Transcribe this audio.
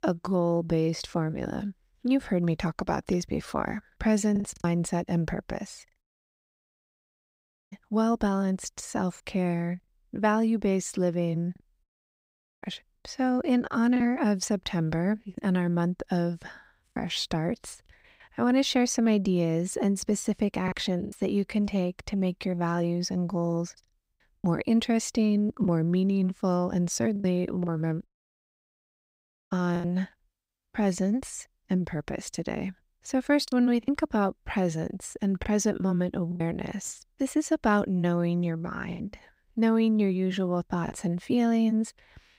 a goal based formula. You've heard me talk about these before presence, mindset, and purpose. well balanced self care, value based living, expression. So, in honor of September and our month of fresh starts, I want to share some ideas and specific actions that you can take to make your values and goals. More interesting, more meaningful, and certainly more memorable. on presence and purpose today. So, first, when we think about presence and present moment awareness, this is about knowing your mind, knowing your usual thoughts and feelings,